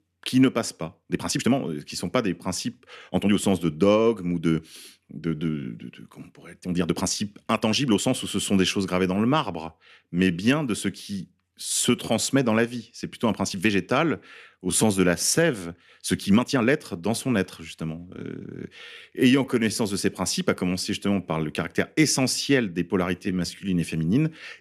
qui ne passent pas, des principes justement qui sont pas des principes entendus au sens de dogme ou de de de, de, de, de pourrait-on dire de principes intangibles au sens où ce sont des choses gravées dans le marbre, mais bien de ce qui se transmet dans la vie. C'est plutôt un principe végétal, au sens de la sève, ce qui maintient l'être dans son être, justement. Euh, ayant connaissance de ces principes, à commencer justement par le caractère essentiel des polarités masculines et féminines,